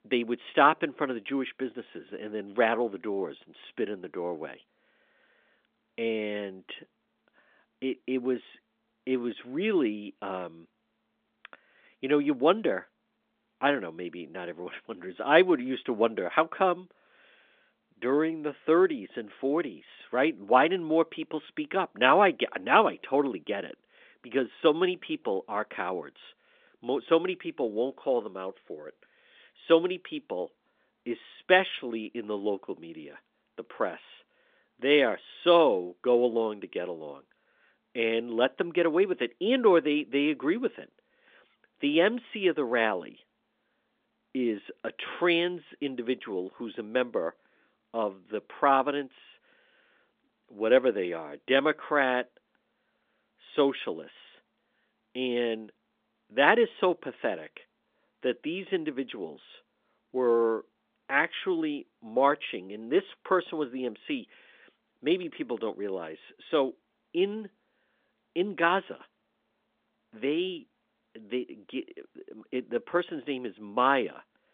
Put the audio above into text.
they would stop in front of the jewish businesses and then rattle the doors and spit in the doorway and it, it was it was really um you know you wonder i don't know maybe not everyone wonders i would used to wonder how come during the thirties and forties, right? Why didn't more people speak up? Now I get, Now I totally get it, because so many people are cowards. So many people won't call them out for it. So many people, especially in the local media, the press, they are so go along to get along, and let them get away with it, and or they they agree with it. The MC of the rally is a trans individual who's a member of the providence whatever they are democrat socialists and that is so pathetic that these individuals were actually marching and this person was the MC maybe people don't realize so in in Gaza they, they get, it, the person's name is Maya